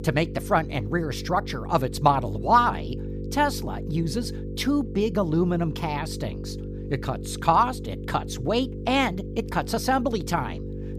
to make the front and rear structure of its Model Y, Tesla uses two big aluminum castings. It cuts cost, it cuts weight, and it cuts assembly time.